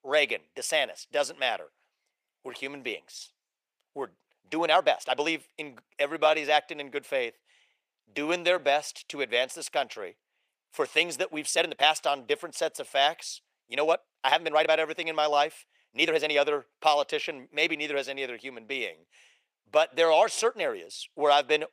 Reagan, DeSantis, doesn't matter. We're human beings. We're doing our best. I believe in everybody's acting in good faith, doing their best to advance this country for things that we've said in the past on different sets of facts. You know what? I haven't been right about everything in my life. Neither has any other politician, maybe neither has any other human being. But there are certain areas where I've been